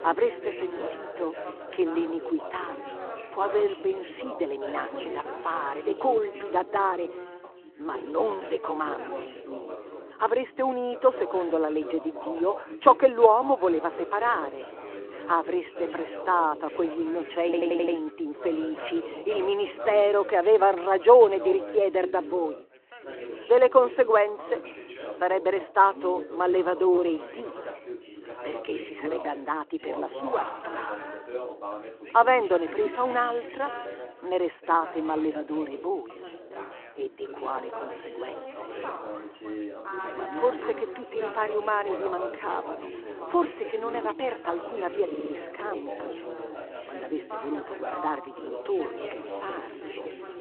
avreste sentito che l'iniquità può aver bensì delle minacce da fare, dei colpi da dare, ma non dei comandi. Avreste unito, secondo la legge di Dio, ciò che l'uomo voleva separare. Avreste prestato a quegli innocenti infelici il ministero che avevano ragione di richieder da voi, delle conseguenze sarebbe restato mallevadore Dio, perché si sarebbe andati per la sua strada. Avendone presa un'altra, ne restate mallevadore voi. E di quale conseguenze? Ma forse che tutti i ripari umani vi mancavano, forse che non era aperta alcuna via di scampo, quando aveste voluto guardarvi d'intorno, pensarci,